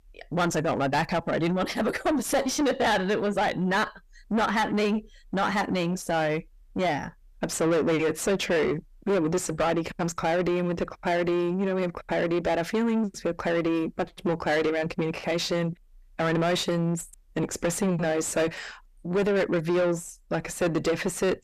once i got my back up or i didn't want to have a conversation about it it was like nah, not happening not happening so yeah absolutely it's so true yeah with the sobriety comes clarity and with the clarity you know we have clarity about our feelings we have clarity much more clarity around communication our own emotions and expressing those so whether it reveals like i said the